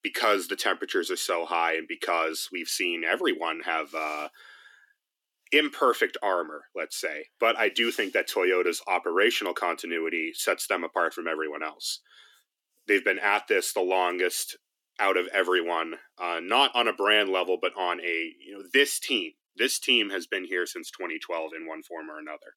because the temperatures are so high and because we've seen everyone have uh, imperfect armor, let's say. But I do think that Toyota's operational continuity sets them apart from everyone else. They've been at this the longest out of everyone, uh, not on a brand level, but on a, you know, this team. This team has been here since 2012 in one form or another.